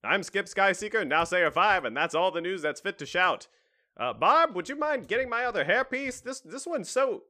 I'm Skip Skyseeker, now say five and that's all the news that's fit to shout. Uh Bob would you mind getting my other hairpiece? This this one's so